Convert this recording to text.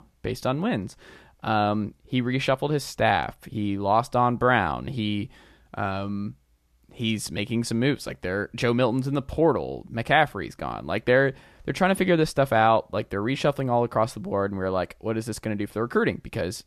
based on wins. Um he reshuffled his staff. He lost on Brown. He um he's making some moves. Like they're Joe Milton's in the portal, McCaffrey's gone. Like they're they're trying to figure this stuff out. Like they're reshuffling all across the board, and we're like, what is this gonna do for the recruiting? Because